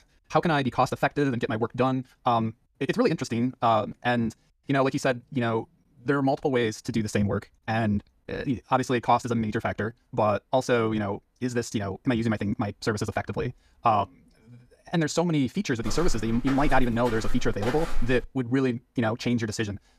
how can I be cost effective and get my work done? Um, it, it's really interesting. Um, and, you know, like you said, you know, there are multiple ways to do the same work. And, uh, obviously, cost is a major factor, but also, you know, is this, you know, am I using my thing, my services effectively? Uh, and there's so many features with these services that you, you might not even know there's a feature available that would really, you know, change your decision.